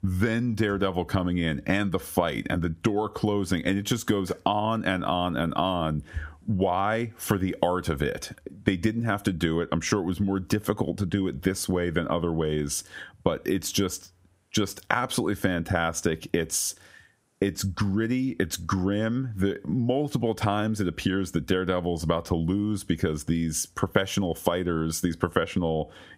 then daredevil coming in and the fight and the door closing and it just goes on and on and on why for the art of it they didn't have to do it i'm sure it was more difficult to do it this way than other ways but it's just just absolutely fantastic it's it's gritty it's grim the multiple times it appears that daredevil's about to lose because these professional fighters these professional